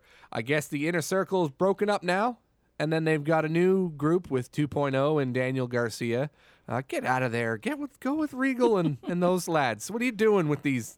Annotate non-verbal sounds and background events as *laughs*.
I guess the inner circle is broken up now, and then they've got a new group with 2.0 and Daniel Garcia. Uh, get out of there. Get with, Go with Regal and, *laughs* and those lads. What are you doing with these,